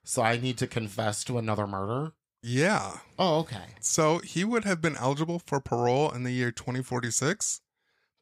so i need to confess to another murder yeah oh okay so he would have been eligible for parole in the year 2046